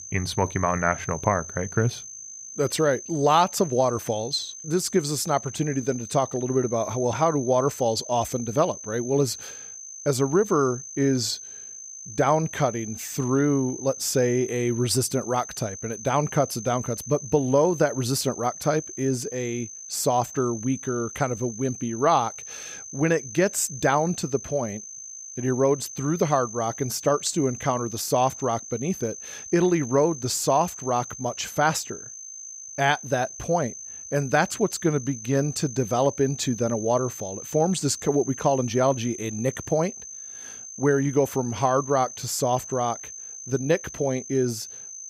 in Smoky mountain National Park, right Chris? That's right, lots of waterfalls. this gives us an opportunity then to talk a little bit about how well, how do waterfalls often develop right well as as a river is down-cutting through, let's say, a resistant rock type, and it downcuts, it downcuts, but below that resistant rock type is a softer, weaker, kind of a wimpy rock. When it gets down to the point, it erodes through the hard rock and starts to encounter the soft rock beneath it, it'll erode the soft rock much faster at that point. And that's what's going to begin to develop into then a waterfall. It forms this, what we call in geology, a nick point. Where you go from hard rock to soft rock. The nick point is